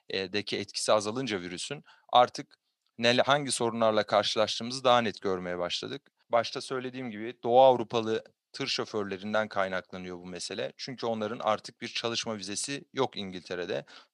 e, etkisi azalınca virüsün artık ne, hangi sorunlarla karşılaştığımızı daha net görmeye başladık. Başta söylediğim gibi doğu Avrupalı tır şoförlerinden kaynaklanıyor bu mesele. Çünkü onların artık bir çalışma vizesi yok İngiltere'de